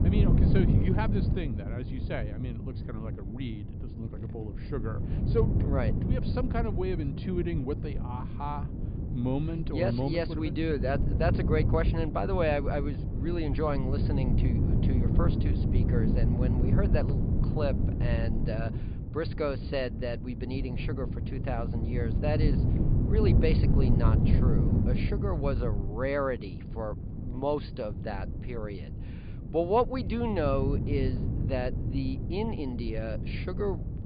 I mean, okay. So you have this thing that, as you say, I mean, it looks kind of like a reed. It doesn't look like a bowl of sugar. So, do, right. do we have some kind of way of intuiting what the aha moment or yes, moment? Yes, yes, we been? do. That that's a great question. And by the way, I, I was really enjoying listening to to your first two speakers. And when we heard that little clip, and uh, Briscoe said that we've been eating sugar for two thousand years, that is really basically not true. A sugar was a rarity for most of that period but what we do know is that the, in india sugar